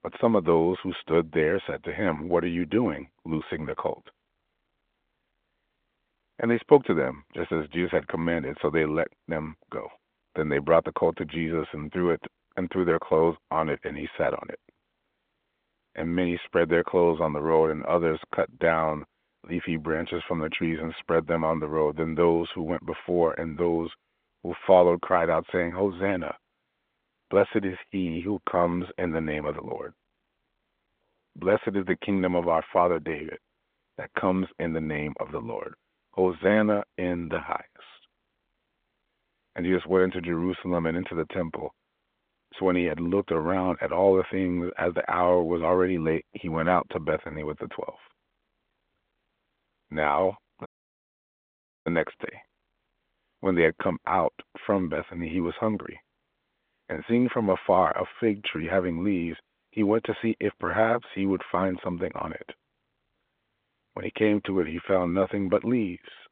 But some of those who stood there said to him, What are you doing loosing the colt? And they spoke to them, just as Jesus had commanded, so they let them go. Then they brought the colt to Jesus and threw it. And threw their clothes on it, and he sat on it. And many spread their clothes on the road, and others cut down leafy branches from the trees and spread them on the road. Then those who went before and those who followed cried out, saying, Hosanna! Blessed is he who comes in the name of the Lord. Blessed is the kingdom of our father David that comes in the name of the Lord. Hosanna in the highest. And Jesus went into Jerusalem and into the temple. So when he had looked around at all the things, as the hour was already late, he went out to Bethany with the twelve. Now, the next day, when they had come out from Bethany, he was hungry, and seeing from afar a fig tree having leaves, he went to see if perhaps he would find something on it. When he came to it, he found nothing but leaves,